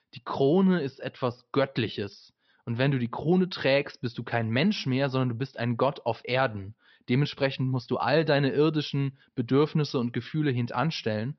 die Krone ist etwas Göttliches. Und wenn du die Krone trägst, bist du kein Mensch mehr, sondern du bist ein Gott auf Erden. Dementsprechend musst du all deine irdischen Bedürfnisse und Gefühle hintanstellen.